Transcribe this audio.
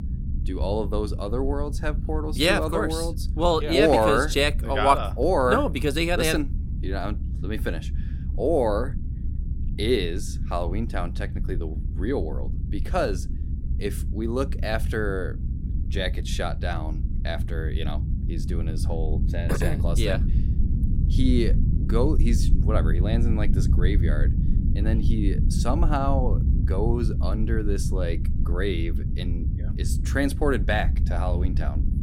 Do all of those other worlds have portals yeah, to of other course. worlds? Well, yeah, yeah. Or, yeah because Jack uh, or no, because they had listen. Have... You know, let me finish. Or is Halloween Town technically the real world? Because if we look after Jack gets shot down after you know he's doing his whole Santa, Santa Claus yeah. thing, he go he's whatever he lands in like this graveyard and then he somehow goes under this like grave and yeah. is transported back to Halloween Town